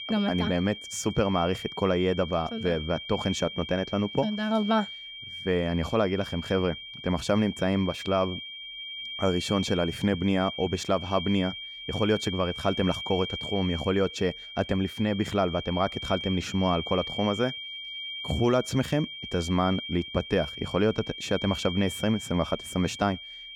גם אתה. ואני באמת סופר מעריך את כל הידע ו- והתוכן שאת נותנת לנו פה. תודה רבה. ואני יכול להגיד לכם, חבר'ה, אתם עכשיו נמצאים בשלב הראשון של הלפני בנייה, או בשלב הבנייה. יכול להיות שכבר התחלתם לחקור את התחום, יכול להיות שאתם לפני בכלל, ואתם רק התחלתם לשמוע על כל התחום הזה. קחו לעצמכם את הזמן להתפתח. יכול להיות שאתם עכשיו בני 20, 21, 22,